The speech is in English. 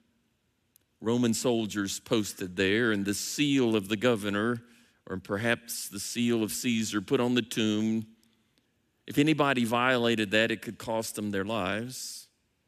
Roman soldiers posted there, and the seal of the governor, or perhaps the seal of Caesar, put on the tomb. If anybody violated that, it could cost them their lives.